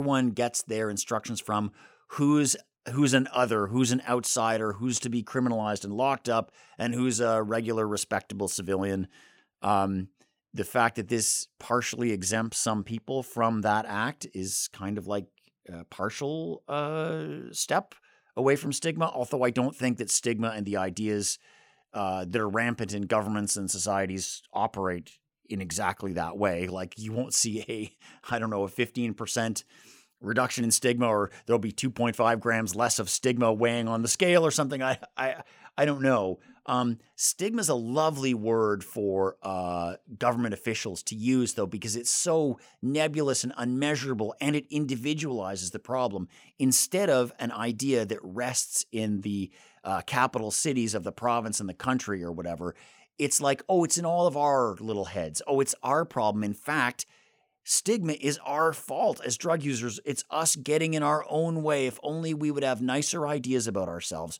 gets their instructions from. Who's who's an other? Who's an outsider? Who's to be criminalized and locked up? And who's a regular, respectable civilian? Um, the fact that this partially exempts some people from that act is kind of like a partial uh step away from stigma, although I don't think that stigma and the ideas uh, that are rampant in governments and societies operate in exactly that way, like you won't see a i don't know a fifteen percent reduction in stigma or there'll be two point five grams less of stigma weighing on the scale or something i i I don't know. Um, Stigma is a lovely word for uh, government officials to use, though, because it's so nebulous and unmeasurable and it individualizes the problem. Instead of an idea that rests in the uh, capital cities of the province and the country or whatever, it's like, oh, it's in all of our little heads. Oh, it's our problem. In fact, Stigma is our fault as drug users. It's us getting in our own way. If only we would have nicer ideas about ourselves,